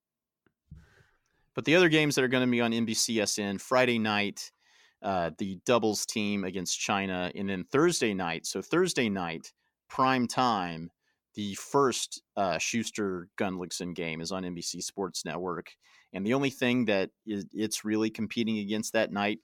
But the other games that are going to be on NBC SN Friday night, uh, the doubles team against China. And then Thursday night. So Thursday night, prime time, the first uh, Schuster gunn game is on NBC sports network. And the only thing that is, it's really competing against that night